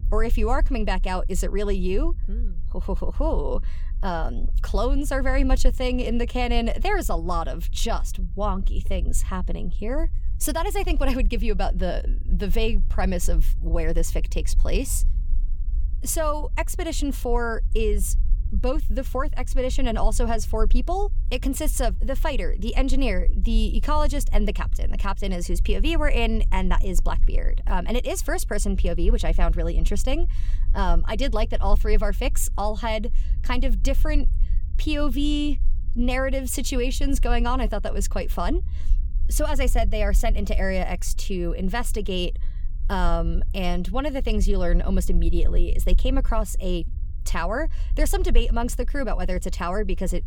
Or if you are coming back out, is it really you? Mm. Ho, ho, ho, ho. Um, clones are very much a thing in the canon. There is a lot of just wonky things happening here. So that is, I think, what I would give you about the the vague premise of where this fic takes place. So Expedition Four is. Both the fourth expedition and also has four people. It consists of the fighter, the engineer, the ecologist, and the captain. The captain is whose POV we're in, and that is Blackbeard. Um, and it is first person POV, which I found really interesting. Um, I did like that all three of our fix all had kind of different POV narrative situations going on. I thought that was quite fun. So, as I said, they are sent into Area X to investigate. Um, and one of the things you learn almost immediately is they came across a tower there's some debate amongst the crew about whether it's a tower because it